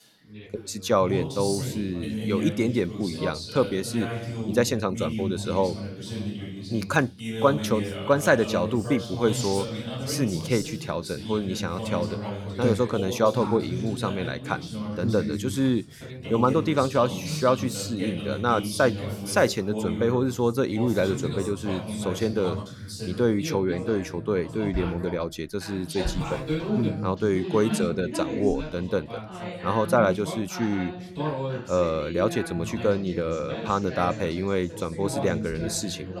每次教练都是有一点点不一样，特别是你在现场转播的时候，你看观球观赛的角度，并不会说是你可以去调整或者你想要挑的。那有时候可能需要透过荧幕上面来看等等的嗯嗯，就是有蛮多地方需要需要去适应的。那赛赛前的准备，或者说这一路以来的准备，就是首先的，你对于球员、对于球队、对于联盟的了解，这是最基本的。嗯,嗯，然后对于规则的掌握等等的。然后再来就是去，呃，了解怎么去跟你的 partner 搭配，因为转播是两个人的事情，